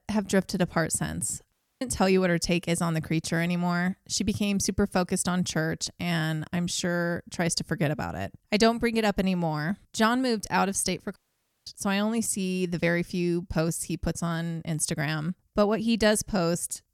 have drifted apart since. couldn't tell you what her take is on the creature anymore. She became super focused on church and I'm sure tries to forget about it. I don't bring it up anymore. John moved out of state for college, so I only see the very few posts he puts on Instagram. But what he does post